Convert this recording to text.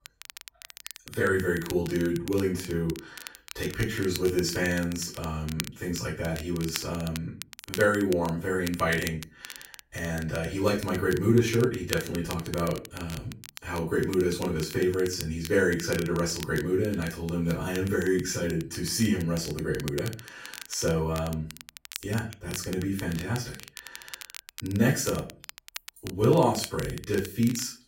Very, very cool dude, willing to take pictures with his fans, um, things like that. He was um, very warm, very inviting, and uh, he liked my Great Muda shirt. He definitely talked about um, how Great Muda is one of his favorites, and he's very excited to wrestle Great Muda. And I told him that I am very excited to see him wrestle the Great Muda. So, um, yeah, that's going to be fantastic. Next up, will osprey defeats